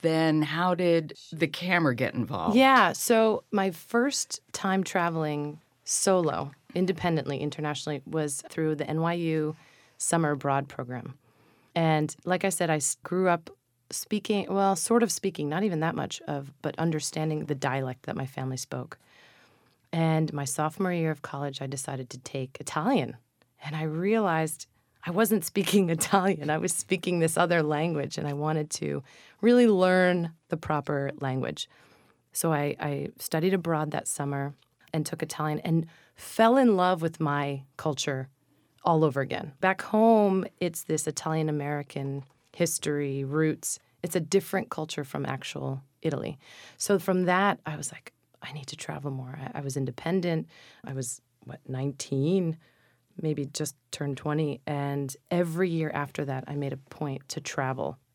then how did the camera get involved? Yeah, so my first time traveling solo, independently internationally was through the NYU Summer Abroad program. And like I said I grew up Speaking, well, sort of speaking, not even that much of, but understanding the dialect that my family spoke. And my sophomore year of college, I decided to take Italian. And I realized I wasn't speaking Italian. I was speaking this other language, and I wanted to really learn the proper language. So I, I studied abroad that summer and took Italian and fell in love with my culture all over again. Back home, it's this Italian American. History, roots. It's a different culture from actual Italy. So, from that, I was like, I need to travel more. I was independent. I was, what, 19? Maybe just turned 20. And every year after that, I made a point to travel.